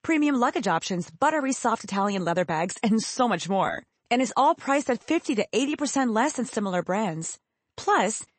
premium luggage options, buttery soft Italian leather bags, and so much more. And is all priced at fifty to eighty percent less than similar brands. Plus,